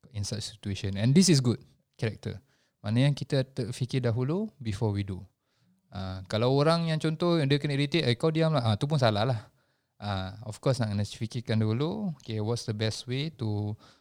in such situation and this is good character mana yang kita terfikir dahulu before we do Ah, uh, kalau orang yang contoh dia kena irritate eh, kau diamlah ah uh, tu pun salah lah Uh, of course nak nak fikirkan dulu okay what's the best way to